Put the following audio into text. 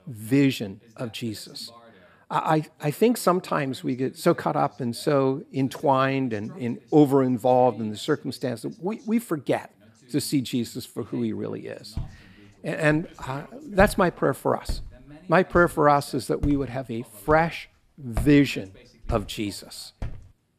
vision of Jesus. I, I think sometimes we get so caught up and so entwined and, and over involved in the circumstance that we, we forget to see Jesus for who he really is. And, and uh, that's my prayer for us. My prayer for us is that we would have a fresh vision of Jesus,